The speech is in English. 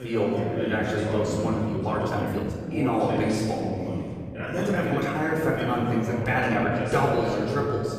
Field, it actually boasts one of the largest outfields in all of baseball. It ends up having a much higher effect on things like batting average, doubles, and triples